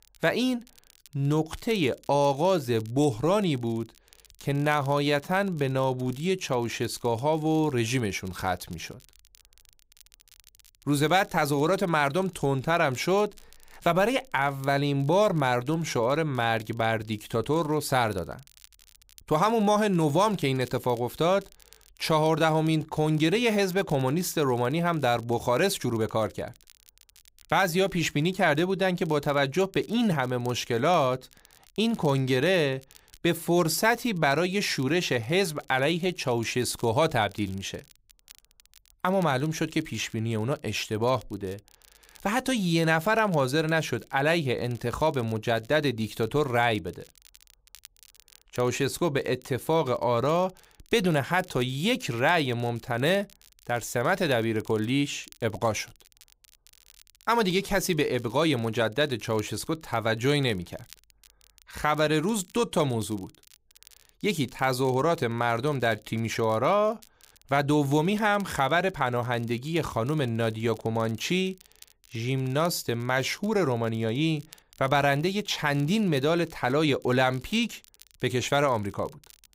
و این نقطه آغاز بحرانی بود که نهایتاً به نابودی چاوشسکاها و رژیمشون ختم میشد. روز بعد تظاهرات مردم تن‌ترم شد و برای اولین بار مردم شعار مرگ بر دیکتاتور رو سر دادن تو همون ماه نوام که این اتفاق افتاد چهاردهمین کنگره حزب کمونیست رومانی هم در بخارست شروع به کار کرد. بعضیا پیش بینی کرده بودند که با توجه به این همه مشکلات این کنگره به فرصتی برای شورش حزب علیه چاوشسکوها تبدیل میشه. اما معلوم شد که پیش بینی اونا اشتباه بوده و حتی یه نفر هم حاضر نشد علیه انتخاب مجدد دیکتاتور رای بده. چاوشسکو به اتفاق آرا بدون حتی یک رأی ممتنع در سمت دبیر کلیش ابقا شد اما دیگه کسی به ابقای مجدد چاوشسکو توجهی نمی کرد خبر روز دو تا موضوع بود یکی تظاهرات مردم در تیمیشوارا و دومی هم خبر پناهندگی خانم نادیا کومانچی ژیمناست مشهور رومانیایی و برنده چندین مدال طلای المپیک به کشور آمریکا بود.